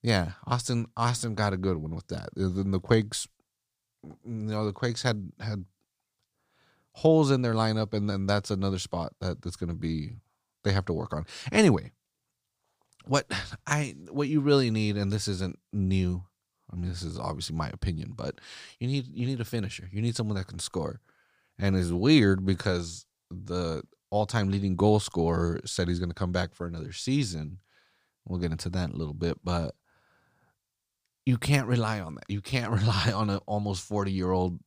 yeah, Austin. Austin got a good one with that. And then the Quakes you know the quakes had had holes in their lineup and then that's another spot that that's going to be they have to work on anyway what i what you really need and this isn't new i mean this is obviously my opinion but you need you need a finisher you need someone that can score and it's weird because the all-time leading goal scorer said he's going to come back for another season we'll get into that in a little bit but you can't rely on that you can't rely on an almost 40 year old